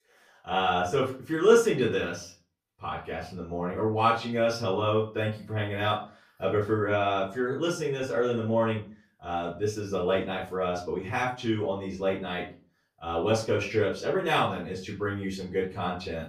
so if, if you're listening to this podcast in the morning or watching us hello thank you for hanging out uh, but for if, uh, if you're listening to this early in the morning uh, this is a late night for us but we have to on these late night uh, west coast trips every now and then is to bring you some good